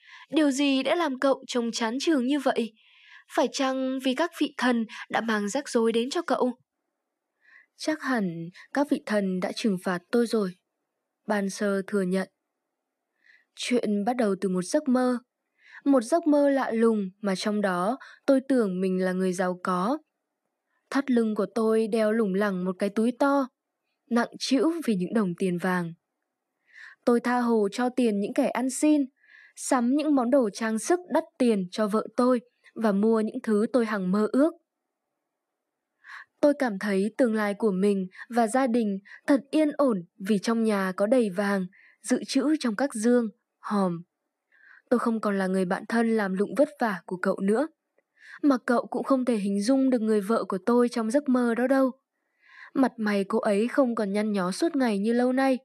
Điều gì đã làm cậu trông chán trường như vậy? phải chăng vì các vị thần đã mang rắc rối đến cho cậu chắc hẳn các vị thần đã trừng phạt tôi rồi ban sơ thừa nhận chuyện bắt đầu từ một giấc mơ một giấc mơ lạ lùng mà trong đó tôi tưởng mình là người giàu có thắt lưng của tôi đeo lủng lẳng một cái túi to nặng trĩu vì những đồng tiền vàng tôi tha hồ cho tiền những kẻ ăn xin sắm những món đồ trang sức đắt tiền cho vợ tôi và mua những thứ tôi hằng mơ ước tôi cảm thấy tương lai của mình và gia đình thật yên ổn vì trong nhà có đầy vàng dự trữ trong các dương hòm tôi không còn là người bạn thân làm lụng vất vả của cậu nữa mà cậu cũng không thể hình dung được người vợ của tôi trong giấc mơ đó đâu mặt mày cô ấy không còn nhăn nhó suốt ngày như lâu nay